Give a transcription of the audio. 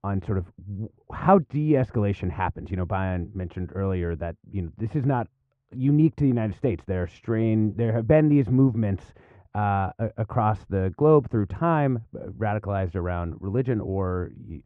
on sort of how de-escalation happens. You know, Brian mentioned earlier that you know this is not unique to the United States. There are strain. There have been these movements uh, across the globe through time, uh, radicalized around religion or